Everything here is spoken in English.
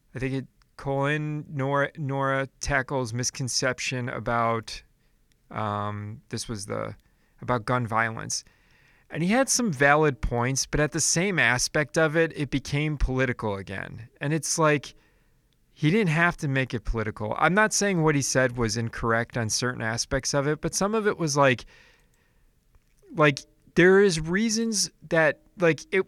I think it Colin Nora, Nora tackles misconception about, um, this was the, about gun violence. And he had some valid points, but at the same aspect of it, it became political again. And it's like, he didn't have to make it political. I'm not saying what he said was incorrect on certain aspects of it, but some of it was like, like, there is reasons that, like, it